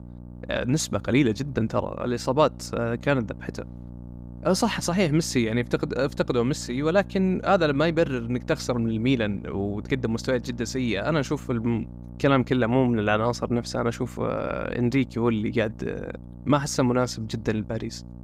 نسبة قليلة جدا ترى الاصابات كانت ذبحته. صح صحيح ميسي يعني افتقده ميسي ولكن هذا ما يبرر انك تخسر من الميلان وتقدم مستويات جدا سيئة، انا اشوف الكلام كله مو من العناصر نفسها، انا اشوف انريكي هو اللي قاعد ما احسه مناسب جدا لباريس.